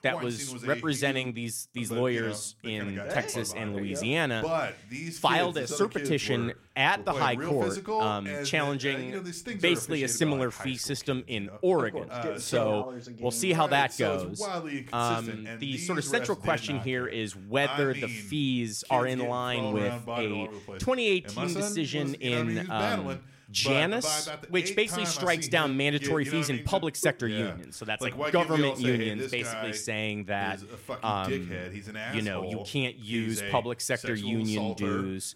that was representing these these lawyers in Texas and Louisiana filed a cert petition at the High Court um, challenging basically a similar fee system in Oregon. So we'll see how that goes. Um, the sort of central question here is whether the fees are in line with a 2018 decision in um, Janus, which basically strikes down mandatory fees in public sector unions. So that's like government unions basically saying that, um, you know, you can't use public sector union dues